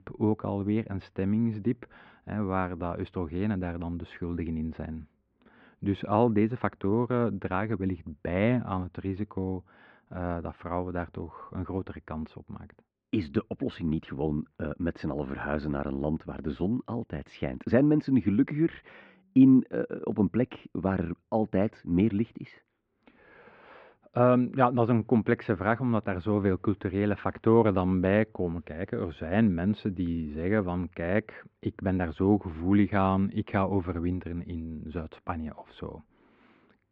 ook alweer, een stemmingsdiep, waar de oestrogenen daar dan de schuldigen in zijn. Dus al deze factoren dragen wellicht bij aan het risico uh, dat vrouwen daar toch een grotere kans op maken. Is de oplossing niet gewoon uh, met z'n allen verhuizen naar een land waar de zon altijd schijnt? Zijn mensen gelukkiger in, uh, op een plek waar er altijd meer licht is? Um, ja, dat is een complexe vraag, omdat daar zoveel culturele factoren dan bij komen kijken. Er zijn mensen die zeggen: van Kijk, ik ben daar zo gevoelig aan, ik ga overwinteren in Zuid-Spanje of zo.